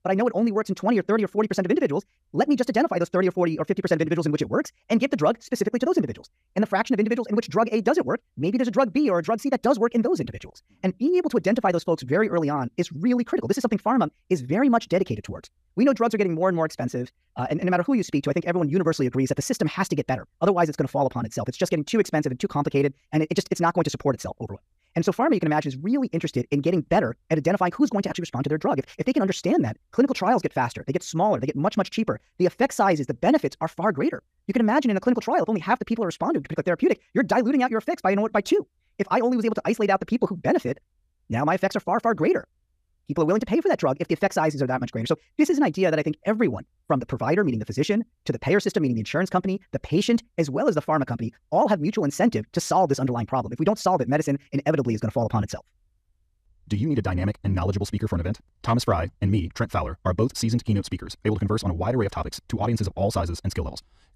but i know it only works in 20 or 30 or 40 percent of individuals let me just identify those 30 or 40 or 50 percent of individuals in which it works and give the drug specifically to those individuals and the fraction of individuals in which drug a doesn't work maybe there's a drug b or a drug c that does work in those individuals and being able to identify those folks very early on is really critical this is something pharma is very much dedicated towards we know drugs are getting more and more expensive uh, and, and no matter who you speak to, i think everyone universally agrees that the system has to get better. otherwise, it's going to fall upon itself. it's just getting too expensive and too complicated and it, it just, it's not going to support itself over one. and so pharma, you can imagine, is really interested in getting better at identifying who's going to actually respond to their drug. if, if they can understand that, clinical trials get faster, they get smaller, they get much, much cheaper. The effect sizes, the benefits are far greater. You can imagine in a clinical trial, if only half the people are responding to a particular therapeutic, you're diluting out your effects by, an order, by two. If I only was able to isolate out the people who benefit, now my effects are far, far greater. People are willing to pay for that drug if the effect sizes are that much greater. So, this is an idea that I think everyone from the provider, meaning the physician, to the payer system, meaning the insurance company, the patient, as well as the pharma company, all have mutual incentive to solve this underlying problem. If we don't solve it, medicine inevitably is going to fall upon itself. Do you need a dynamic and knowledgeable speaker for an event? Thomas Fry and me, Trent Fowler, are both seasoned keynote speakers, able to converse on a wide array of topics to audiences of all sizes and skill levels.